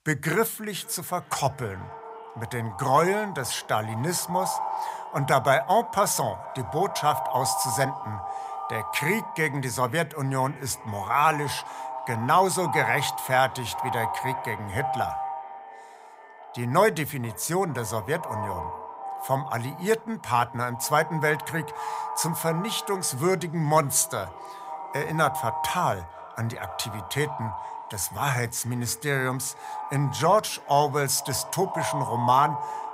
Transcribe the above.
begrifflich zu verkoppeln mit den greueln des stalinismus und dabei en passant die botschaft auszusenden der krieg gegen die sowjetunion ist moralisch genauso gerechtfertigt wie der krieg gegen hitler die neudefinition der sowjetunion vom alliierten partner im zweiten weltkrieg zum vernichtungswürdigen monster erinnert fatal an die aktivitäten des Wahrheitsministeriums in George Orwells dystopischen Roman